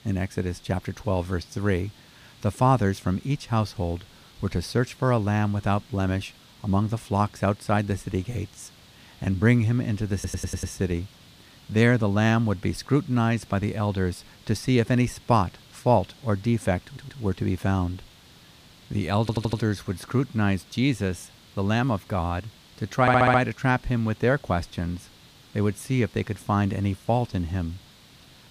in Exodus chapter 12 verse 3, the fathers from each household were to search for a lamb without blemish among the flocks outside the city gates and bring him into the city. There the lamb would be scrutinized by the elders to see if any spot, fault, or defect were to be found. The elders would scrutinize Jesus, the Lamb of God, to try to trap him with their questions they would see if they could find any fault in him